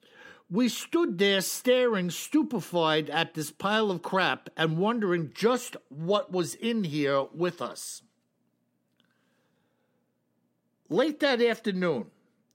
we stood there staring stupefied at this pile of crap and wondering just what was in here with us. late that afternoon,